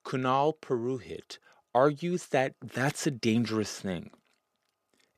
Kunal Peruhit argues that that's a dangerous thing.